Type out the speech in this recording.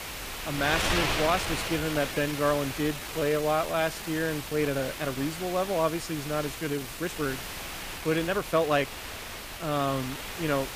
A Massive loss, just given that Ben Garland did play a lot last year and played at a, at a reasonable level. Obviously, he's not as good as Richburg, but it never felt like, um, you know,